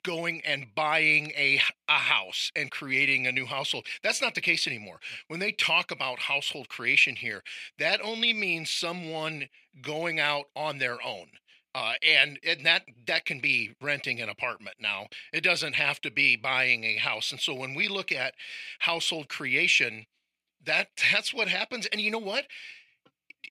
going and buying a, a house and creating a new household. That's not the case anymore. When they talk about household creation here, that only means someone going out on their own. Uh, and and that that can be renting an apartment now. It doesn't have to be buying a house. And so when we look at household creation, that that's what happens. And you know what?